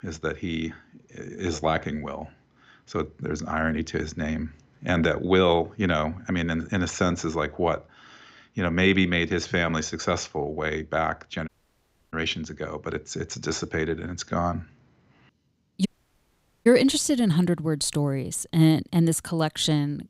is that he is lacking will. So there's an irony to his name. And that Will, you know, I mean, in, in a sense is like what? you know maybe made his family successful way back generations ago but it's it's dissipated and it's gone you're interested in hundred word stories and and this collection